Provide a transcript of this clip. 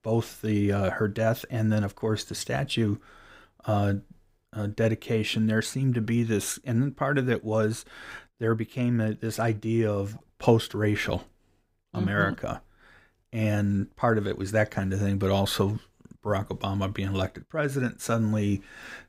both the uh, her death and then of course the statue, uh, uh, dedication, there seemed to be this, and part of it was, there became this idea of post-racial America, Mm -hmm. and part of it was that kind of thing, but also Barack Obama being elected president suddenly.